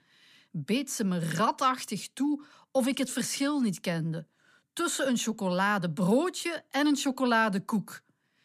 Beet ze me ratachtig toe of ik het verschil niet kende tussen een chocoladebroodje en een chocoladekoek?